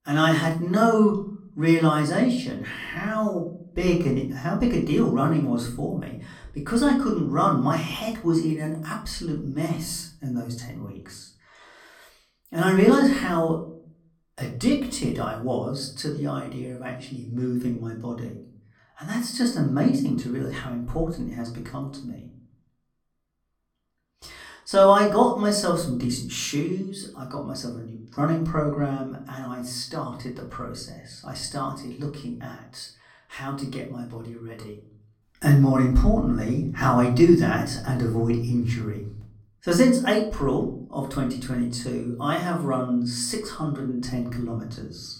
And I had no realization how. Big and how big a deal running was for me. Because I couldn't run, my head was in an absolute mess in those 10 weeks. And I realized how addicted I was to the idea of actually moving my body. And that's just amazing to realize how important it has become to me. So, I got myself some decent shoes, I got myself a new running program, and I started the process. I started looking at how to get my body ready. And more importantly, how I do that and avoid injury. So, since April of 2022, I have run 610 kilometers.